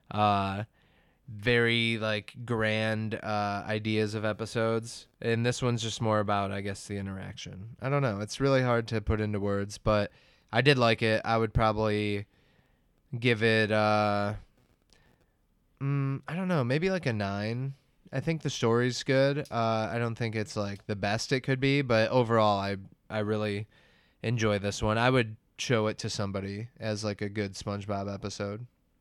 uh very like grand uh ideas of episodes and this one's just more about i guess the interaction i don't know it's really hard to put into words but i did like it i would probably give it uh mm, i don't know maybe like a nine i think the story's good uh i don't think it's like the best it could be but overall i i really enjoy this one i would show it to somebody as like a good spongebob episode